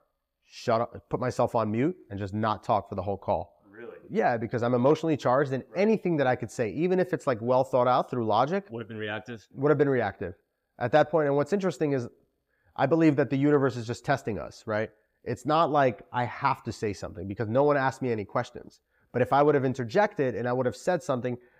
shut up, put myself on mute and just not talk for the whole call. Really? Yeah, because I'm emotionally charged and right. anything that I could say even if it's like well thought out through logic would have been reactive. Would have been reactive. At that point and what's interesting is I believe that the universe is just testing us, right? It's not like I have to say something because no one asked me any questions. But if I would have interjected and I would have said something